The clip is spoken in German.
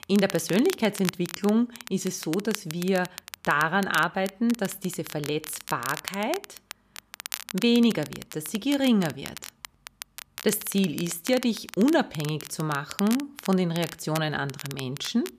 In der Persönlichkeitsentwicklung ist es so, dass wir daran arbeiten, dass diese Verletzbarkeit weniger wird, dass sie geringer wird. Das Ziel ist ja, dich unabhängig zu machen von den Reaktionen anderer Menschen.